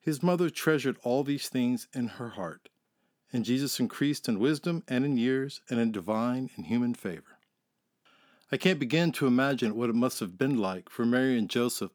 His mother treasured all these things in her heart. And Jesus increased in wisdom and in years and in divine and human favor. I can't begin to imagine what it must have been like for Mary and Joseph